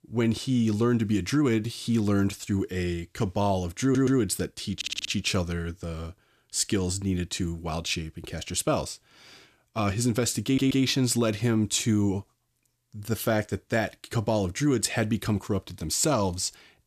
when he learned to be a druid, he learned through a cabal of druids that teach each other the skills needed to wild shape and cast your spells. Uh, his investigations led him to the fact that that cabal of druids had become corrupted themselves